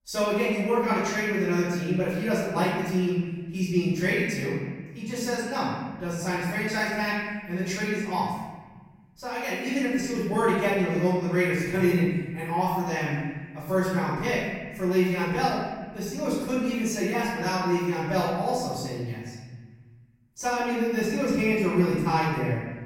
So again, you work out a trade with another team, but if he doesn't like the team he's being traded to, he just says no, doesn't sign his franchise tag, and the trade is off. So again, even if the Steelers were to get you know the Oakland Raiders to come in and, and offer them a first round pick. For Le'Veon Bell, the Steelers couldn't even say yes without Le'Veon Bell also saying yes. So I mean, the Steelers' hands are really tied there